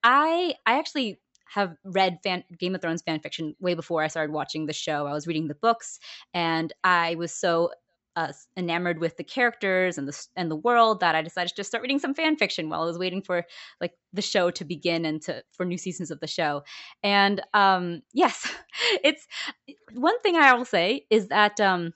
I I actually have read fan, Game of Thrones fan fiction way before I started watching the show. I was reading the books, and I was so. Uh, enamored with the characters and the and the world, that I decided to just start reading some fan fiction while I was waiting for like the show to begin and to for new seasons of the show. And um, yes, it's one thing I will say is that um,